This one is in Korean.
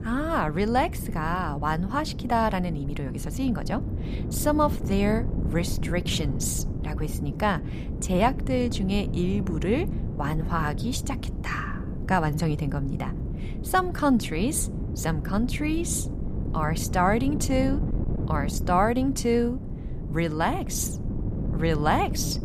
아, relax가 완화시키다라는 의미로 여기서 쓰인 거죠. some of their restrictions라고 했으니까 제약들 중에 일부를 완화하기 시작했다가 완성이 된 겁니다. some countries some countries are starting to are starting to relax relax